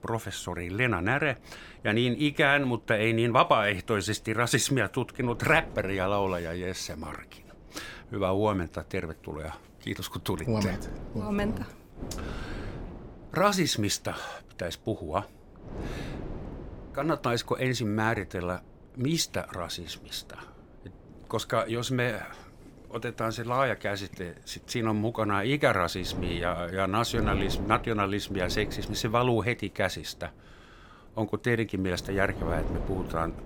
Lena Näre. Ja niin ikään, mutta ei niin vapaaehtoisesti rasismia tutkinut räppäri ja laulaja Jesse Markin. Hyvää huomenta, tervetuloa ja kiitos kun tulit. huomenta. Rasismista pitäisi puhua. Kannattaisiko ensin määritellä Mistä rasismista? Koska jos me otetaan se laaja käsite, sit siinä on mukana ikärasismi ja, ja nationalismi nationalism ja seksismi, se valuu heti käsistä. Onko teidänkin mielestä järkevää, että me puhutaan